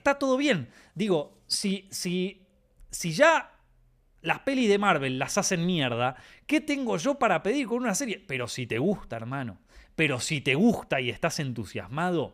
todo bien. Digo, si, si, si ya las peli de Marvel las hacen mierda, ¿qué tengo yo para pedir con una serie? Pero si te gusta, hermano. Pero si te gusta y estás entusiasmado,